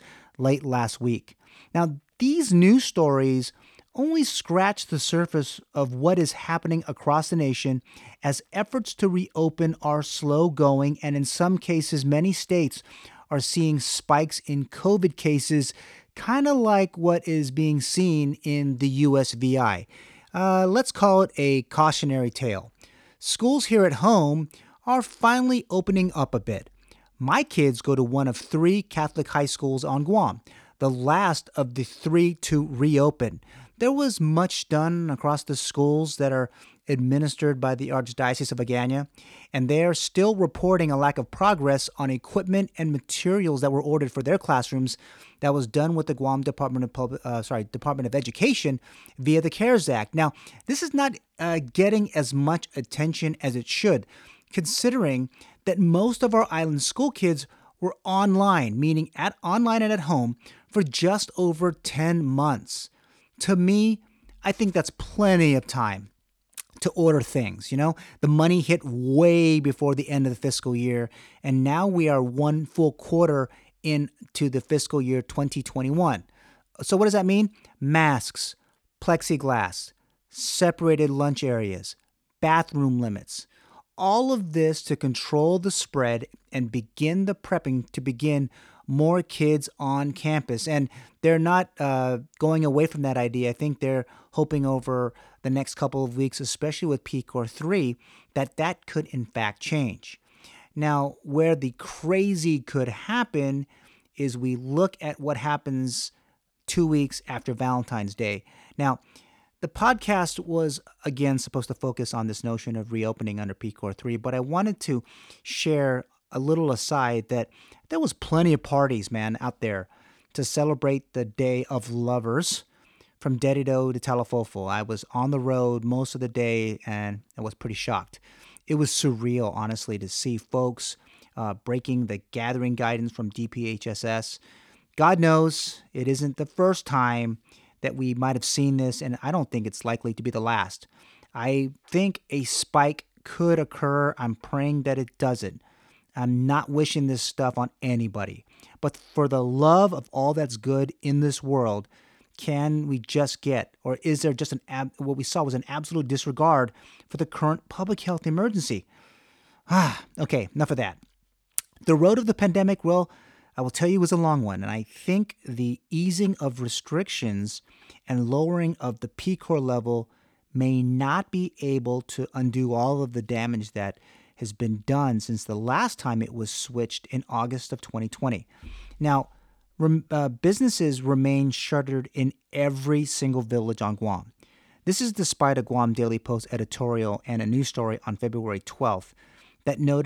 Late last week. Now, these news stories only scratch the surface of what is happening across the nation as efforts to reopen are slow going. And in some cases, many states are seeing spikes in COVID cases, kind of like what is being seen in the USVI. Uh, let's call it a cautionary tale. Schools here at home are finally opening up a bit. My kids go to one of three Catholic high schools on Guam, the last of the three to reopen. There was much done across the schools that are administered by the Archdiocese of Agana, and they're still reporting a lack of progress on equipment and materials that were ordered for their classrooms that was done with the Guam Department of Public, uh, sorry, Department of Education via the CARES Act. Now, this is not uh, getting as much attention as it should, considering that most of our island school kids were online, meaning at online and at home, for just over 10 months. To me, I think that's plenty of time to order things. You know, the money hit way before the end of the fiscal year, and now we are one full quarter into the fiscal year 2021. So, what does that mean? Masks, plexiglass, separated lunch areas, bathroom limits all of this to control the spread and begin the prepping to begin more kids on campus and they're not uh, going away from that idea I think they're hoping over the next couple of weeks especially with peak or three that that could in fact change now where the crazy could happen is we look at what happens two weeks after Valentine's Day now, the podcast was, again, supposed to focus on this notion of reopening under PCOR3, but I wanted to share a little aside that there was plenty of parties, man, out there to celebrate the Day of Lovers from Dededo to Telefofo. I was on the road most of the day, and I was pretty shocked. It was surreal, honestly, to see folks uh, breaking the gathering guidance from DPHSS. God knows it isn't the first time. That we might have seen this, and I don't think it's likely to be the last. I think a spike could occur. I'm praying that it doesn't. I'm not wishing this stuff on anybody, but for the love of all that's good in this world, can we just get, or is there just an What we saw was an absolute disregard for the current public health emergency. Ah, okay, enough of that. The road of the pandemic will. I will tell you, it was a long one. And I think the easing of restrictions and lowering of the PCOR level may not be able to undo all of the damage that has been done since the last time it was switched in August of 2020. Now, rem- uh, businesses remain shuttered in every single village on Guam. This is despite a Guam Daily Post editorial and a news story on February 12th that